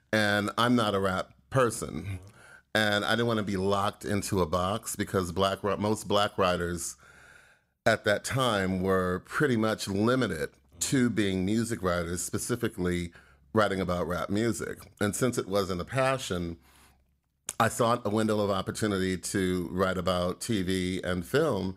and I'm not a rap person, and I didn't want to be locked into a box because black most black writers at that time were pretty much limited to being music writers, specifically writing about rap music. And since it wasn't a passion, I saw a window of opportunity to write about TV and film.